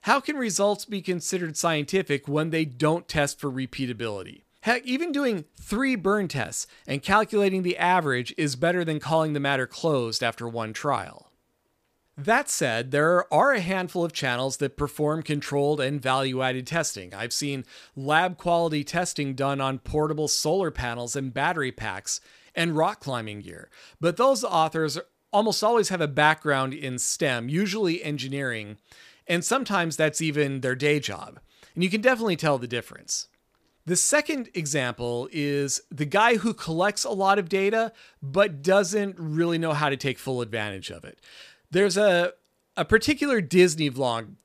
How can results be considered scientific when they don't test for repeatability? Heck, even doing three burn tests and calculating the average is better than calling the matter closed after one trial. That said, there are a handful of channels that perform controlled and value added testing. I've seen lab quality testing done on portable solar panels and battery packs and rock climbing gear. But those authors almost always have a background in STEM, usually engineering, and sometimes that's even their day job. And you can definitely tell the difference. The second example is the guy who collects a lot of data but doesn't really know how to take full advantage of it. There's a, a particular Disney